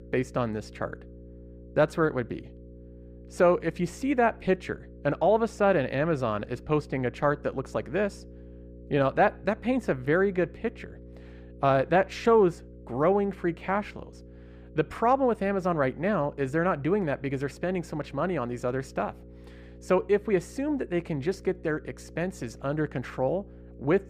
based on this chart. that's where it would be. so if you see that picture, and all of a sudden amazon is posting a chart that looks like this, you know, that, that paints a very good picture. Uh, that shows growing free cash flows. the problem with amazon right now is they're not doing that because they're spending so much money on these other stuff. so if we assume that they can just get their expenses under control, with